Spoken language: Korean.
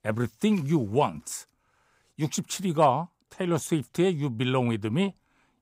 Everything You Want, 67위가 Taylor Swift의 You Belong with Me,